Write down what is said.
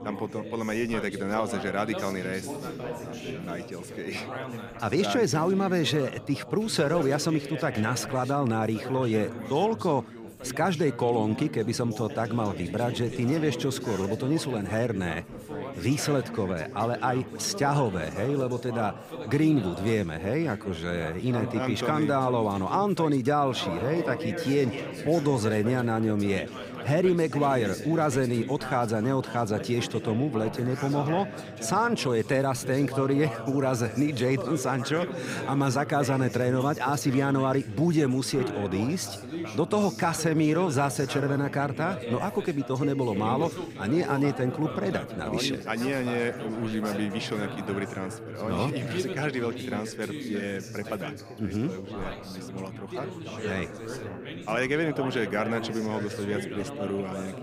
Tam potom, podľa ma jedine je naozaj, že radikálny res na tej majiteľskej. A vieš, čo je zaujímavé, že tých prúserov, ja som ich tu tak naskladal na rýchlo, je toľko z každej kolónky, keby som to tak mal vybrať, že ty nevieš čo skôr, lebo to nie sú len herné, výsledkové, ale aj vzťahové, hej, lebo teda Greenwood vieme, hej, akože iné An- typy Anthony. škandálov, áno, Antony ďalší, hej, taký tieň podozrenia na ňom je. Harry Maguire, urazený, odchádza, neodchádza, tiež to tomu v lete nepomohlo. Sancho je teraz ten, ktorý je urazený, Jadon Sancho, a má zakázané trénovať a asi v januári bude musieť odísť. Do toho Casemiro, zase červená karta, no ako keby toho nebolo málo, a nie a nie ten klub predať nadiše. No, a nie a nie už im, aby vyšiel nejaký dobrý transfer. O, no. im proste, každý veľký transfer je prepadák, mm-hmm. Hej, to už je aj smola trocha. Hej. O, ale ja verím tomu, že Garna, by mohol dostať viac priestoru a